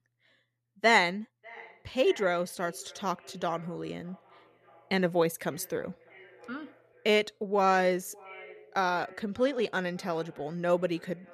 Then Pedro starts to talk to Don Julian and a voice comes through. Mm. It was uh completely unintelligible nobody could